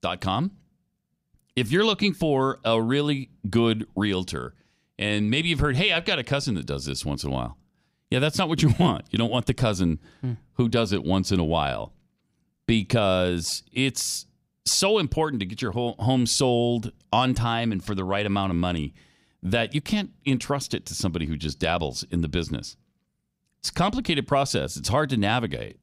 If you're looking for a really good realtor and maybe you've heard, hey, I've got a cousin that does this once in a while. Yeah, that's not what you want. You don't want the cousin who does it once in a while because it's, so important to get your home sold on time and for the right amount of money that you can't entrust it to somebody who just dabbles in the business. It's a complicated process, it's hard to navigate.